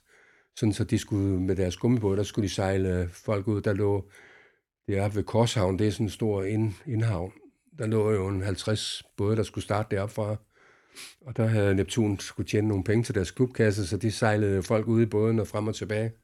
sådan så de skulle med deres gummibåde, der skulle de sejle folk ud, der lå er ja, ved Korshavn, det er sådan en stor ind, indhavn. Der lå jo en 50 både, der skulle starte derfra, og der havde Neptun der skulle tjene nogle penge til deres klubkasse, så de sejlede folk ud i båden og frem og tilbage.